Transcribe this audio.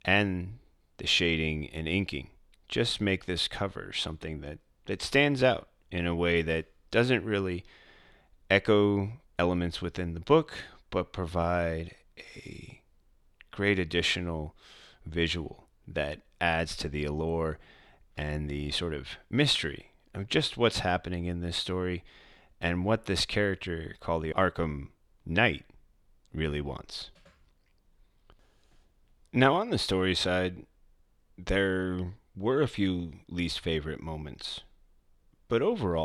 and the shading and inking just make this cover something that, that stands out in a way that doesn't really echo elements within the book. But provide a great additional visual that adds to the allure and the sort of mystery of just what's happening in this story and what this character called the Arkham Knight really wants. Now, on the story side, there were a few least favorite moments, but